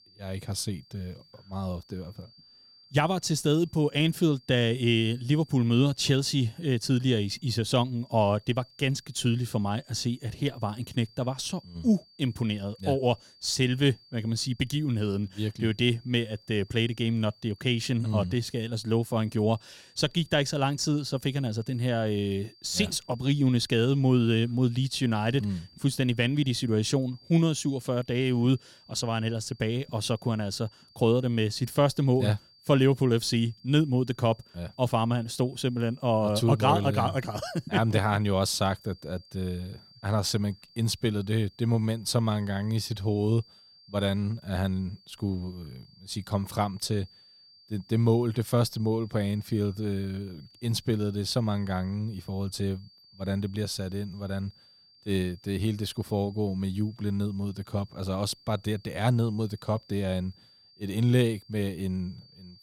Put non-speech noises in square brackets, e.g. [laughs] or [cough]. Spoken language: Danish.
jeg ikke har set meget ofte i hvert fald. Jeg var til stede på Anfield, da uh, Liverpool møder Chelsea uh, tidligere i, i sæsonen, og det var ganske tydeligt for mig at se, at her var en knæk, der var så mm. uimponeret ja. over selve hvad kan man sige begivenheden. Virkelig. Det er jo det med at uh, play the game not the occasion, mm. og det skal jeg ellers love for en gjorde. Så gik der ikke så lang tid, så fik han altså den her uh, sindsoprivende skade mod, uh, mod Leeds United mm. fuldstændig vanvittig situation, 147 dage ude, og så var han ellers tilbage, og så kunne han altså krødre det med sit første mål. Ja for Liverpool FC, ned mod The Cup, ja. og Farmer han stod simpelthen og græd, og græd, og græd. Græ, græ. [laughs] Jamen det har han jo også sagt, at at øh, han har simpelthen indspillet det, det moment så mange gange i sit hoved, hvordan at han skulle øh, sig, komme frem til det, det mål, det første mål på Anfield, øh, indspillet det så mange gange i forhold til hvordan det bliver sat ind, hvordan det, det hele det skulle foregå med jublen ned mod The Cup, altså også bare det, at det er ned mod The Cup, det er en et indlæg med en en